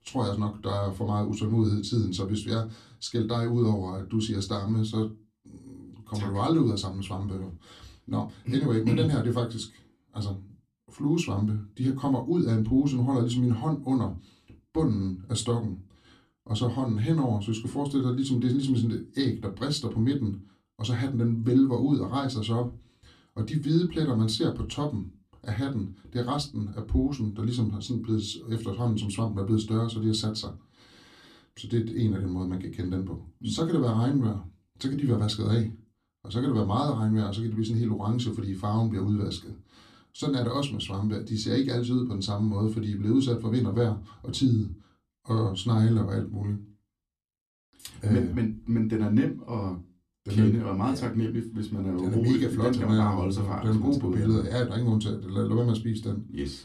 tror jeg altså nok, der er for meget usålmodighed i tiden. Så hvis jeg skal dig ud over, at du siger stamme, så kommer tak. du aldrig ud af samme svampe. Nå, no. anyway, mm. men den her, det er faktisk... Altså, fluesvampe, de her kommer ud af en pose, og holder ligesom min hånd under bunden af stokken. Og så hånden henover. Så vi skal forestille dig, at det er ligesom sådan et æg, der brister på midten. Og så hatten den velver ud og rejser sig op. Og de hvide pletter, man ser på toppen af hatten. Det er resten af posen, der ligesom har sådan blevet, efterhånden som svampen er blevet større, så de har sat sig. Så det er en af de måder, man kan kende den på. Mm. Så kan det være regnvejr. Så kan de være vasket af. Og så kan det være meget regnvejr, og så kan det blive sådan helt orange, fordi farven bliver udvasket. Sådan er det også med svampe. De ser ikke altid ud på den samme måde, fordi de er blevet udsat for vind og vejr og tid og snegle og alt muligt. Mm. Men, men, men den er nem at den kende, den, og er meget ja, taknemmeligt, hvis man er urolig. Den er rolig, mega flot, den, skal den er, man bare holde den er, sig fra. Den den, ved, eller, eller. Ja, der er ingen grund til at lade være med at spise den. Yes.